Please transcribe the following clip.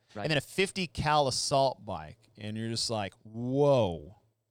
And then a 50 cal assault bike. And you're just like, whoa.